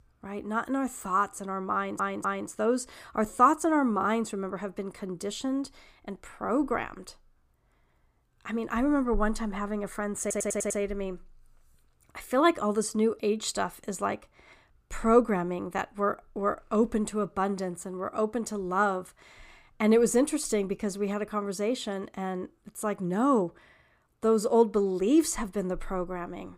right? Not in our thoughts and our minds. Those, our thoughts and our minds, remember, have been conditioned and programmed. I mean, I remember one time having a friend say to me, I feel like all this new age stuff is like, programming that we're we're open to abundance and we're open to love. And it was interesting because we had a conversation and it's like, no, those old beliefs have been the programming.